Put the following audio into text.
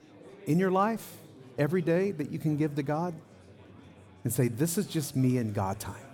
in your life every day that you can give to God and say this is just me and God time